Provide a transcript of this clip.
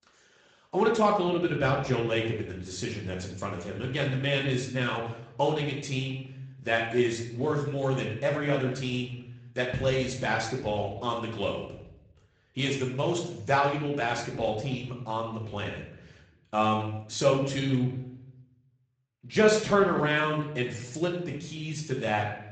I want to talk a little bit about Joe Lacob and the decision that's in front of him. Again, the man is now owning a team that is worth more than every other team that plays basketball on the globe. He is the most valuable basketball team on the planet. Um, so, to. Just turn around and flip the keys to that